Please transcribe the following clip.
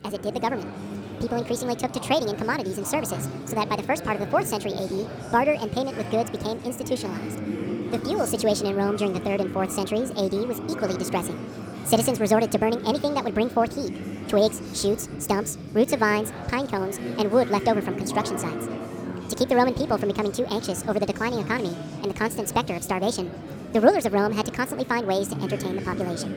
as it did the government. People increasingly took to trading in commodities and services, so that by the first part of the fourth century AD, barter and payment with goods became institutionalized. The fuel situation in Rome during the third and fourth centuries AD was equally distressing. Citizens resorted to burning anything that would bring forth heat twigs, shoots, stumps, roots of vines, pine cones, and wood left over from construction sites. To keep the Roman people from becoming too anxious over the declining economy and the constant specter of starvation, the rulers of Rome had to constantly find ways to entertain the population.